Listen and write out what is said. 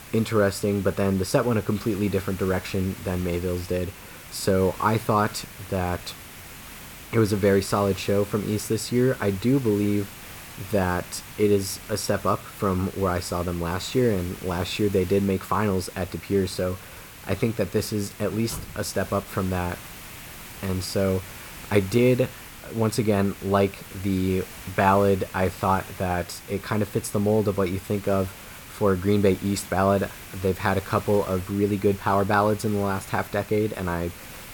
interesting. But then the set went a completely different direction than Mayville's did. So I thought that it was a very solid show from East this year. I do believe. That it is a step up from where I saw them last year, and last year they did make finals at De Pierce. So I think that this is at least a step up from that. And so I did once again like the ballad, I thought that it kind of fits the mold of what you think of for a Green Bay East ballad. They've had a couple of really good power ballads in the last half decade, and I